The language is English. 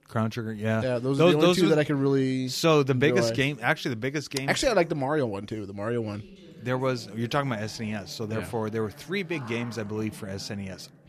Chrono Trigger, yeah, yeah. Those, those are the only those two were, that I could really. So the enjoy. biggest game, actually, the biggest game. Actually, I like the Mario one too. The Mario one. There was you're talking about S. N. E. S. So therefore, yeah. there were three big games, I believe, for S. N. E. S.